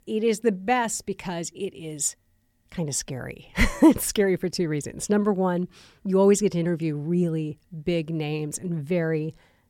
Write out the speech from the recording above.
it is the best because it is kind of scary. it's scary for two reasons. Number one, you always get to interview really big names and very